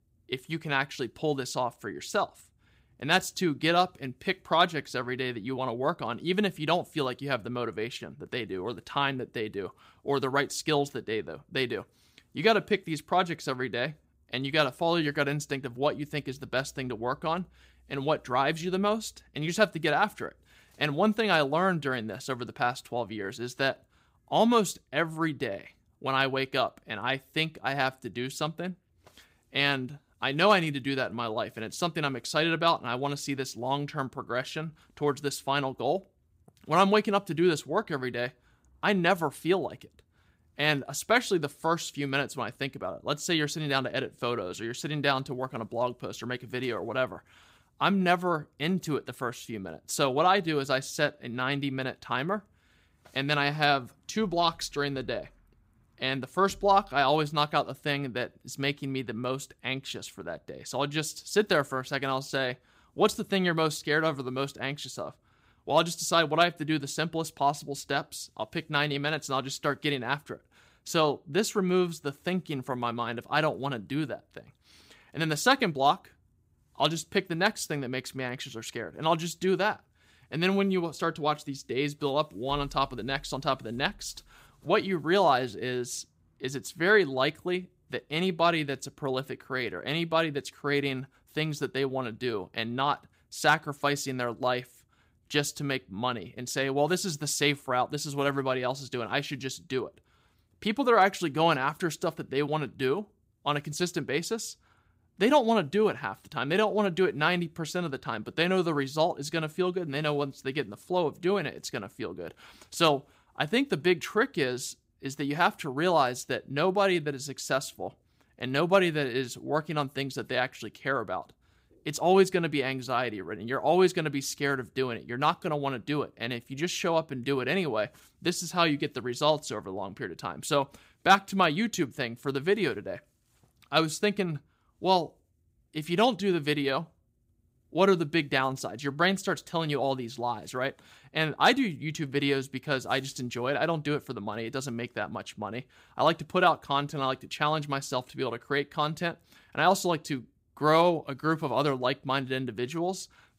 if you can actually pull this off for yourself. And that's to get up and pick projects every day that you wanna work on, even if you don't feel like you have the motivation that they do, or the time that they do, or the right skills that they do. You gotta pick these projects every day. And you got to follow your gut instinct of what you think is the best thing to work on and what drives you the most. And you just have to get after it. And one thing I learned during this over the past 12 years is that almost every day when I wake up and I think I have to do something and I know I need to do that in my life and it's something I'm excited about and I want to see this long term progression towards this final goal. When I'm waking up to do this work every day, I never feel like it. And especially the first few minutes when I think about it. Let's say you're sitting down to edit photos or you're sitting down to work on a blog post or make a video or whatever. I'm never into it the first few minutes. So, what I do is I set a 90 minute timer and then I have two blocks during the day. And the first block, I always knock out the thing that is making me the most anxious for that day. So, I'll just sit there for a second. I'll say, What's the thing you're most scared of or the most anxious of? Well, I'll just decide what I have to do the simplest possible steps. I'll pick 90 minutes and I'll just start getting after it. So, this removes the thinking from my mind if I don't want to do that thing. And then the second block, I'll just pick the next thing that makes me anxious or scared and I'll just do that. And then when you start to watch these days build up one on top of the next on top of the next, what you realize is is it's very likely that anybody that's a prolific creator, anybody that's creating things that they want to do and not sacrificing their life just to make money and say well this is the safe route this is what everybody else is doing I should just do it. People that are actually going after stuff that they want to do on a consistent basis, they don't want to do it half the time. They don't want to do it 90% of the time, but they know the result is going to feel good and they know once they get in the flow of doing it it's going to feel good. So, I think the big trick is is that you have to realize that nobody that is successful and nobody that is working on things that they actually care about It's always going to be anxiety ridden. You're always going to be scared of doing it. You're not going to want to do it. And if you just show up and do it anyway, this is how you get the results over a long period of time. So, back to my YouTube thing for the video today. I was thinking, well, if you don't do the video, what are the big downsides? Your brain starts telling you all these lies, right? And I do YouTube videos because I just enjoy it. I don't do it for the money. It doesn't make that much money. I like to put out content. I like to challenge myself to be able to create content. And I also like to Grow a group of other like minded individuals